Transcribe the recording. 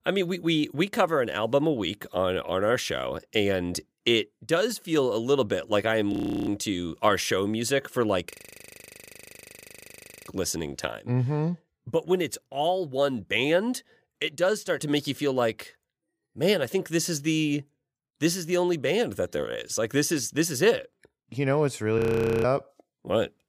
I mean, we we, we cover an album a week on on our show, and it does feel a little bit like I am listening to our show music for like music listening time. Mm-hmm. But when it's all one band, it does start to make you feel like. Man, I think this is the this is the only band that there is. Like this is this is it. You know, it's really up. What?